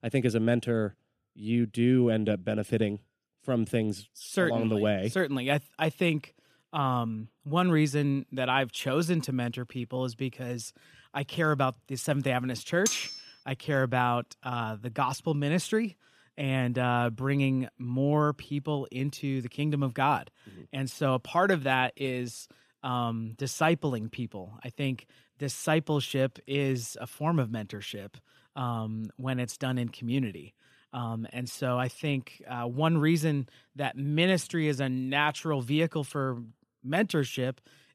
I think as a mentor, you do end up benefiting from things certainly, along the way certainly i, th- I think um, one reason that i've chosen to mentor people is because i care about the seventh adventist church i care about uh, the gospel ministry and uh, bringing more people into the kingdom of god mm-hmm. and so a part of that is um, discipling people i think discipleship is a form of mentorship um, when it's done in community um, and so, I think uh, one reason that ministry is a natural vehicle for mentorship